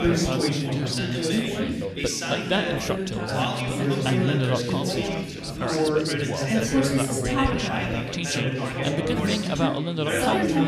per person to do this kind of stuff. But like, that instructor was an expert, and Lynda.com's instructors are experts as well. They're people that are really passionate about teaching, and the good thing about a Lynda.com